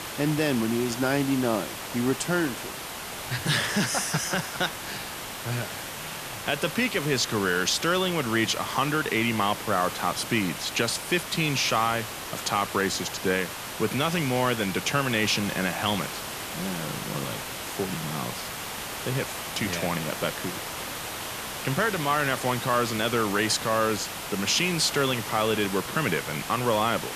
and then when he was 99 he returned to racing At the peak of his career, Sterling would reach 180 mile per hour top speeds, just 15 shy of top racers today, with nothing more than determination and a helmet. Yeah, more like 40 miles. They hit 220 yeah. at Baku. Compared to modern F1 cars and other race cars, the machines Sterling piloted were primitive and unreliable,